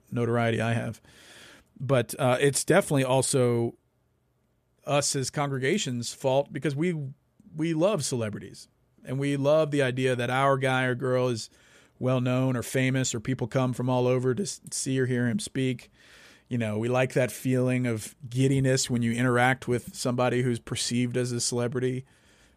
notoriety I have. But uh, it's definitely also us as congregation's fault because we we love celebrities and we love the idea that our guy or girl is well known or famous or people come from all over to see or hear him speak. You know, we like that feeling of giddiness when you interact with somebody who's perceived as a celebrity.